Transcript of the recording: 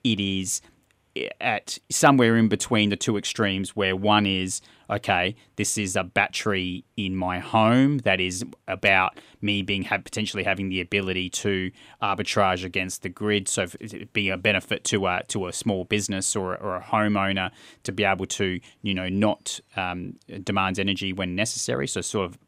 it is at somewhere in between the two extremes where one is okay this is a battery in my home that is about me being potentially having the ability to arbitrage against the grid so it be a benefit to a to a small business or, or a homeowner to be able to you know not um, demand energy when necessary so sort of